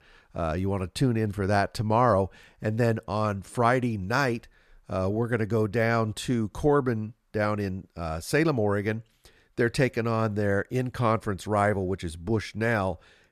you want to tune in for that tomorrow. And then on Friday night, uh, we're going to go down to Corbin down in uh, Salem, Oregon. They're taking on their in conference rival, which is Bushnell.